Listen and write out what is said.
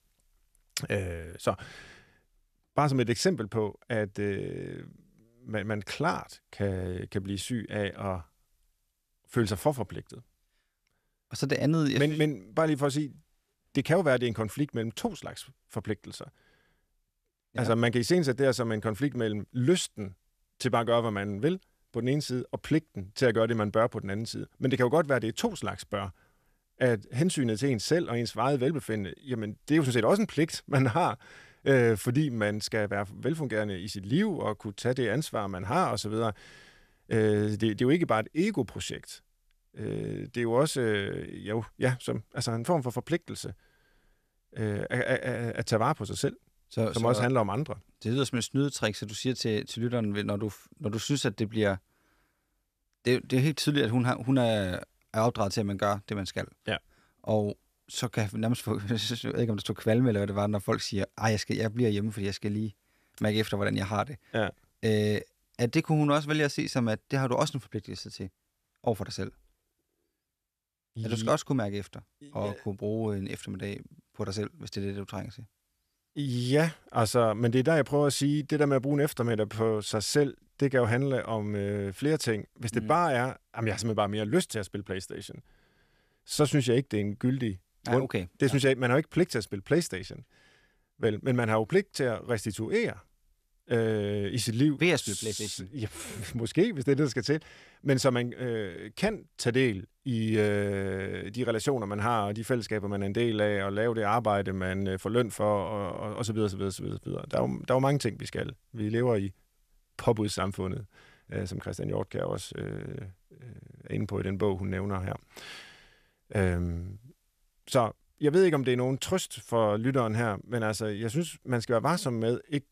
Øh, så bare som et eksempel på, at øh, man, man klart kan, kan blive syg af at føle sig forforpligtet. Og så det andet. Jeg... Men, men bare lige for at sige, det kan jo være, at det er en konflikt mellem to slags forpligtelser. Ja. Altså man kan i seneste det som en konflikt mellem lysten til bare at gøre, hvad man vil på den ene side, og pligten til at gøre det, man bør på den anden side. Men det kan jo godt være, at det er to slags bør. At hensynet til ens selv og ens eget velbefindende, jamen det er jo sådan set også en pligt, man har, øh, fordi man skal være velfungerende i sit liv, og kunne tage det ansvar, man har, og osv. Øh, det, det er jo ikke bare et egoprojekt. Øh, det er jo også øh, jo, ja, som altså en form for forpligtelse. Øh, at, at, at, at tage vare på sig selv. Så, som så, også handler om andre. Det lyder som en snydetrik, så du siger til, til lytteren, når du, når du synes, at det bliver... Det, det er jo helt tydeligt, at hun, har, hun er opdraget til, at man gør det, man skal. Ja. Og så kan jeg nærmest få... Jeg, synes, jeg ved ikke, om der stod kvalme, eller hvad det var, når folk siger, jeg, skal, jeg bliver hjemme, fordi jeg skal lige mærke efter, hvordan jeg har det. Ja. Æ, at det kunne hun også vælge at se som, at det har du også en forpligtelse til, for dig selv. Ja. At du skal også kunne mærke efter, og ja. kunne bruge en eftermiddag på dig selv, hvis det er det, du trænger til Ja, altså, men det er der, jeg prøver at sige, det der med at bruge en eftermiddag på sig selv, det kan jo handle om øh, flere ting. Hvis det mm. bare er, at jeg har simpelthen bare mere lyst til at spille PlayStation, så synes jeg ikke, det er en gyldig Ej, okay. men, Det synes ja. jeg Man har jo ikke pligt til at spille PlayStation, vel, men man har jo pligt til at restituere Øh, i sit liv. Jeg synes, jeg ja, måske, hvis det er det, der skal til. Men så man øh, kan tage del i øh, de relationer, man har, og de fællesskaber, man er en del af, og lave det arbejde, man øh, får løn for, og, og, og så videre, så videre, så videre. Der er jo der er mange ting, vi skal. Vi lever i påbudssamfundet, øh, som Christian Hjortkær også øh, er inde på i den bog, hun nævner her. Øh, så jeg ved ikke om det er nogen trøst for lytteren her, men altså jeg synes man skal være varsom med ikke